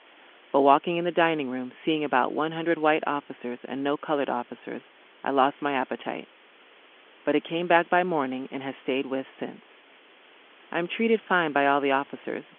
but walking in the dining room, seeing about one hundred white officers and no colored officers, I lost my appetite. But it came back by morning and has stayed with since. I am treated fine by all the officers,